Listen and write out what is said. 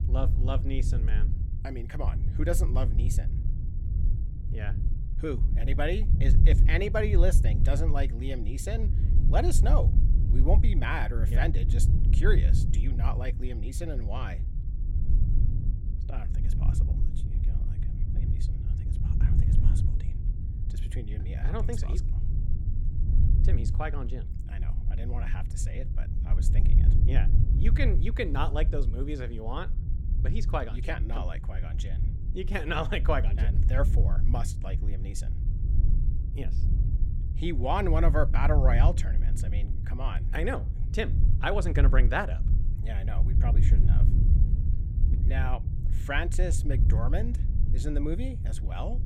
Love, love, Neeson, man. I mean, come on, who doesn't love Neeson? Yeah. Who? Anybody is? If anybody listening doesn't like Liam Neeson, let us know. We won't be mad or offended. Yeah. Just curious. Do you not like Liam Neeson, and why? I don't think it's possible that you don't like him. Liam Neeson. I don't think it's. Po- I don't think it's possible, Dean. Just between you and me, I don't, I don't think, think it's so. Possible. He's... Tim, he's gin. I know. I didn't want to have to say it, but I was thinking it. Yeah, you can. You can not like those movies if you want. But he's qui you, like you can't not like Qui-Gon Jin. You can't not like Qui-Gon Jin, therefore must like Liam Neeson. Yes. He won one of our Battle Royale tournaments. I mean, come on. I know. Tim, I wasn't gonna bring that up. Yeah, I know. We probably shouldn't have. now, Frances McDormand is in the movie as well.